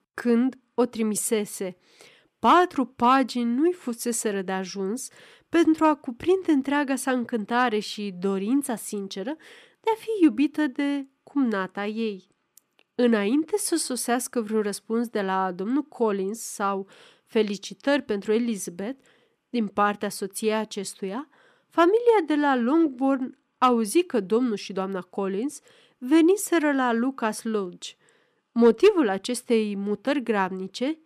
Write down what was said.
când o trimisese. Patru pagini nu-i fusese de ajuns pentru a cuprinde întreaga sa încântare și dorința sinceră de a fi iubită de cumnata ei. Înainte să sosească vreun răspuns de la domnul Collins sau felicitări pentru Elizabeth din partea soției acestuia, familia de la Longbourn auzit că domnul și doamna Collins veniseră la Lucas Lodge. Motivul acestei mutări gravnice